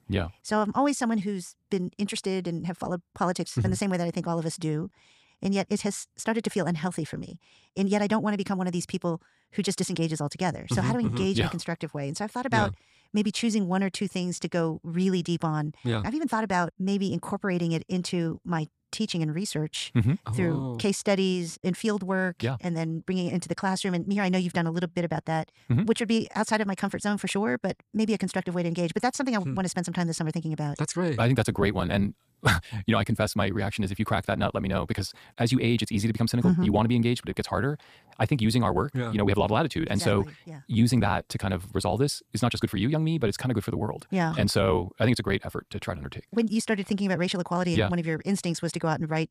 Yeah. So I'm always someone who's been interested and have followed politics Mm -hmm. in the same way that I think all of us do. And yet it has started to feel unhealthy for me. And yet I don't want to become one of these people who just disengages altogether. Mm -hmm. So, how to engage Mm -hmm. in a constructive way? And so I've thought about. Maybe choosing one or two things to go really deep on. Yeah, I've even thought about maybe incorporating it into my teaching and research mm-hmm. oh. through case studies and field work. Yeah. and then bringing it into the classroom. And Mir, I know you've done a little bit about that, mm-hmm. which would be outside of my comfort zone for sure. But maybe a constructive way to engage. But that's something I mm-hmm. want to spend some time this summer thinking about. That's great. I think that's a great one. And. You know, I confess my reaction is if you crack that nut, let me know. Because as you age, it's easy to become cynical. Mm-hmm. You want to be engaged, but it gets harder. I think using our work, yeah. you know, we have a lot of latitude. Exactly. And so yeah. using that to kind of resolve this is not just good for you, young me, but it's kind of good for the world. Yeah. And so I think it's a great effort to try to undertake. When you started thinking about racial equality, yeah. one of your instincts was to go out and write